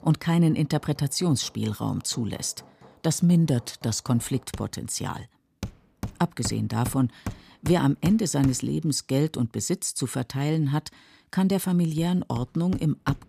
und keinen Interpretationsspielraum zulässt. Das mindert das Konfliktpotenzial. Abgesehen davon, wer am Ende seines Lebens Geld und Besitz zu verteilen hat, kann der familiären Ordnung im